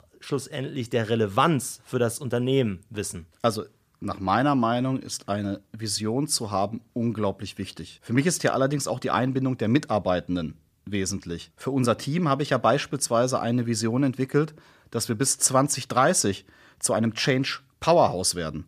schlussendlich der Relevanz für das Unternehmen wissen. Also nach meiner Meinung ist eine Vision zu haben unglaublich wichtig. Für mich ist hier allerdings auch die Einbindung der Mitarbeitenden wesentlich. Für unser Team habe ich ja beispielsweise eine Vision entwickelt, dass wir bis 2030 zu einem Change Powerhouse werden.